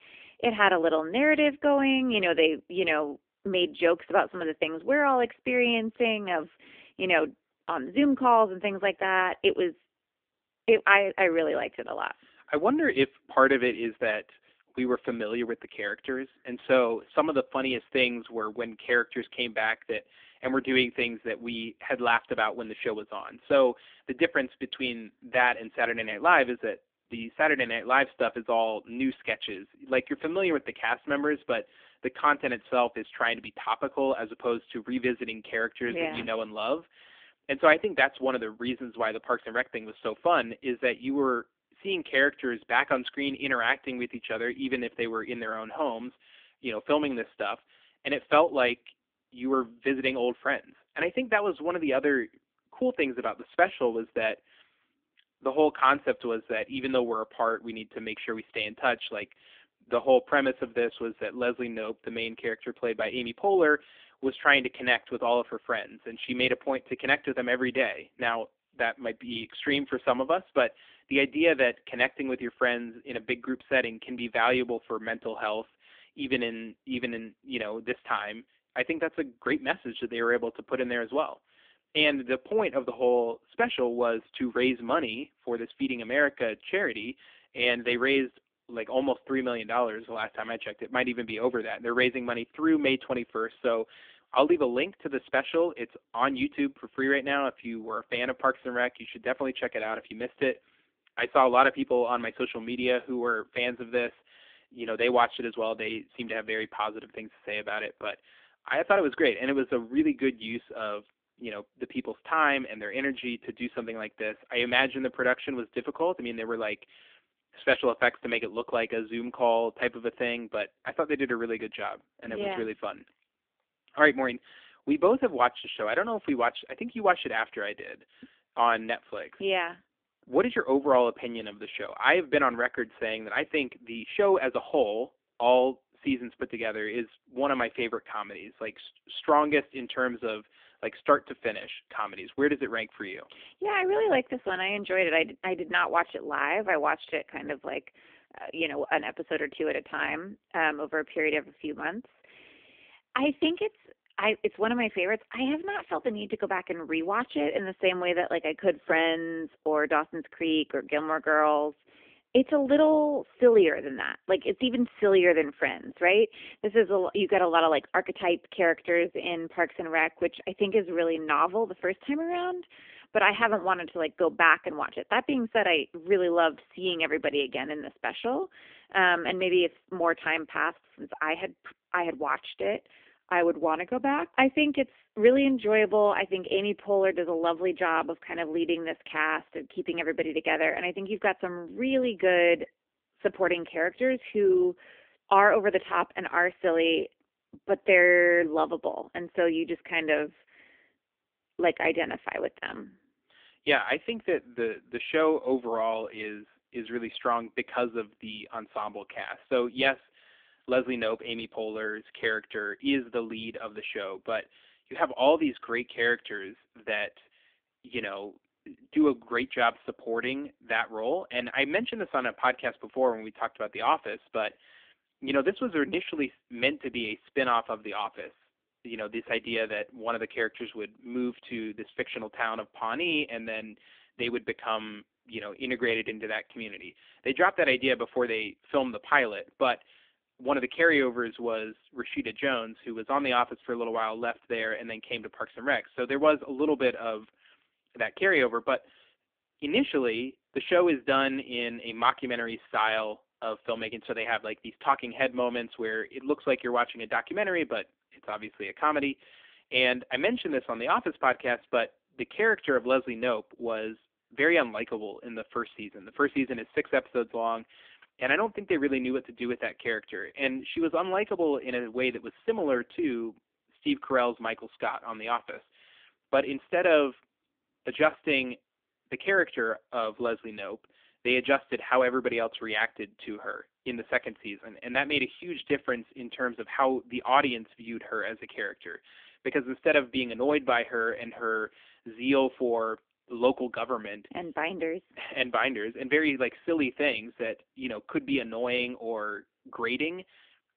it had a little narrative going. You know, they, you know, made jokes about some of the things we're all experiencing of, you know, on Zoom calls and things like that. It was it I I really liked it a lot. I wonder if part of it is that we were familiar with the characters and so some of the funniest things were when characters came back that and were doing things that we had laughed about when the show was on so the difference between that and saturday night live is that the saturday night live stuff is all new sketches like you're familiar with the cast members but the content itself is trying to be topical as opposed to revisiting characters yeah. that you know and love and so i think that's one of the reasons why the parks and rec thing was so fun is that you were Seeing characters back on screen interacting with each other, even if they were in their own homes, you know, filming this stuff, and it felt like you were visiting old friends. And I think that was one of the other cool things about the special was that the whole concept was that even though we're apart, we need to make sure we stay in touch. Like the whole premise of this was that Leslie Nope, the main character played by Amy Poehler, was trying to connect with all of her friends, and she made a point to connect with them every day. Now, that might be extreme for some of us but the idea that connecting with your friends in a big group setting can be valuable for mental health even in even in you know this time i think that's a great message that they were able to put in there as well and the point of the whole special was to raise money for this feeding america charity and they raised like almost three million dollars the last time I checked. It might even be over that. They're raising money through May twenty first. So I'll leave a link to the special. It's on YouTube for free right now. If you were a fan of Parks and Rec, you should definitely check it out if you missed it. I saw a lot of people on my social media who were fans of this. You know, they watched it as well. They seem to have very positive things to say about it. But I thought it was great. And it was a really good use of, you know, the people's time and their energy to do something like this. I imagine the production was difficult. I mean they were like special effects to make it look like a Zoom call type of a thing but I thought they did a really good job and it yeah. was really fun. All right, Maureen. We both have watched the show. I don't know if we watched I think you watched it after I did on Netflix. Yeah. What is your overall opinion of the show? I have been on record saying that I think the show as a whole all seasons put together is one of my favorite comedies like st- strongest in terms of like start to finish comedies where does it rank for you yeah i really like this one i enjoyed it i, d- I did not watch it live i watched it kind of like uh, you know an episode or two at a time um over a period of a few months i think it's i it's one of my favorites i have not felt the need to go back and rewatch it in the same way that like i could friends or dawson's creek or gilmore girls it's a little sillier than that. Like it's even sillier than Friends, right? This is a you got a lot of like archetype characters in Parks and Rec which I think is really novel the first time around, but I haven't wanted to like go back and watch it. That being said, I really loved seeing everybody again in the special. Um, and maybe if more time passed since I had I had watched it, I would want to go back. I think it's really enjoyable. I think Amy Poehler does a lovely job of kind of leading this cast and keeping everybody together. And I think you've got some really good supporting characters who are over the top and are silly, but they're lovable. And so you just kind of, like identify with them, yeah. I think that the the show overall is is really strong because of the ensemble cast. So yes, Leslie Nope, Amy Poehler's character, is the lead of the show. But you have all these great characters that, you know, do a great job supporting that role. And I mentioned this on a podcast before when we talked about The Office, but, you know, this was initially meant to be a spin off of The Office. You know, this idea that one of the characters would move to this fictional town of Pawnee and then they would become, you know, integrated into that community. They dropped that idea before they filmed the pilot, but. One of the carryovers was Rashida Jones, who was on the office for a little while, left there, and then came to Parks and Rec. So there was a little bit of that carryover. But initially, the show is done in a mockumentary style of filmmaking. So they have like these talking head moments where it looks like you're watching a documentary, but it's obviously a comedy. And I mentioned this on the Office podcast, but the character of Leslie Nope was very unlikable in the first season. The first season is six episodes long. And I don't think they really knew what to do with that character. And she was unlikable in a way that was similar to Steve Carell's Michael Scott on The Office. But instead of adjusting the character of Leslie Nope, they adjusted how everybody else reacted to her in the second season. And that made a huge difference in terms of how the audience viewed her as a character. Because instead of being annoyed by her and her zeal for, local government and binders and binders and very like silly things that you know could be annoying or grating